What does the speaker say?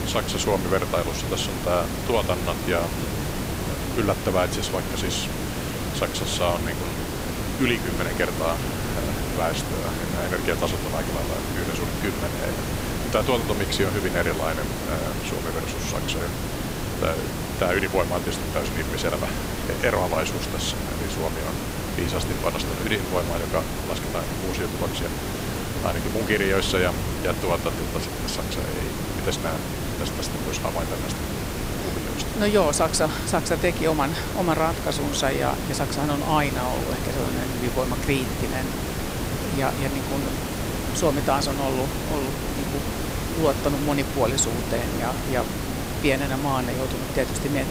Saksa-Suomi-vertailussa. Tässä on tämä tuotannot ja Yllättävää, että siis vaikka siis Saksassa on niin kuin yli kymmenen kertaa väestöä, niin nämä energiatasot on aika lailla yhden suurin kymmeneen. Ja, mutta tämä tuotantomiksi on hyvin erilainen Suomi versus Saksa. Ja tämä ydinvoima on tietysti täysin ilmiselvä eroavaisuus tässä. Eli Suomi on viisasti panostanut ydinvoimaa, joka lasketaan uusiutuvaksi ja ainakin mun kirjoissa. Ja, ja tuota, tuota sitten Saksa ei. Mitäs, nämä, mitäs tästä voisi havaita näistä? Kuvioista. No joo, Saksa, Saksa teki oman, oman, ratkaisunsa ja, ja Saksahan on aina ollut ehkä sellainen ydinvoimakriittinen ja, ja niin kun Suomi taas on ollut, ollut niin luottanut monipuolisuuteen ja, ja niin pienenä maana joutunut tietysti